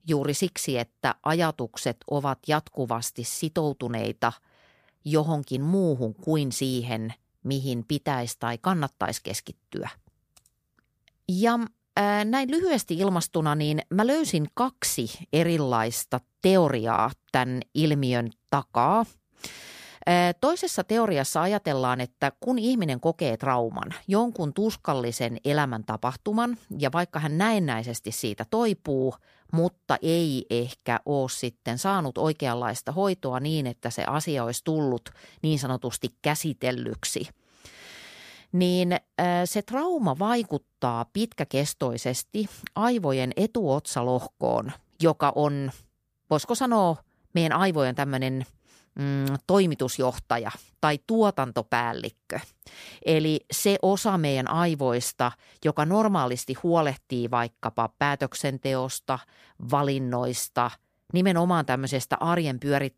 Juuri siksi, että ajatukset ovat jatkuvasti sitoutuneita johonkin muuhun kuin siihen, mihin pitäisi tai kannattaisi keskittyä. Ja näin lyhyesti ilmastuna, niin mä löysin kaksi erilaista teoriaa tämän ilmiön takaa. Toisessa teoriassa ajatellaan, että kun ihminen kokee trauman, jonkun tuskallisen elämän tapahtuman, ja vaikka hän näennäisesti siitä toipuu, mutta ei ehkä ole sitten saanut oikeanlaista hoitoa niin, että se asia olisi tullut niin sanotusti käsitellyksi, niin se trauma vaikuttaa pitkäkestoisesti aivojen etuotsalohkoon, joka on, voisiko sanoa, meidän aivojen tämmöinen mm, toimitusjohtaja tai tuotantopäällikkö. Eli se osa meidän aivoista, joka normaalisti huolehtii vaikkapa päätöksenteosta, valinnoista, nimenomaan tämmöisestä arjen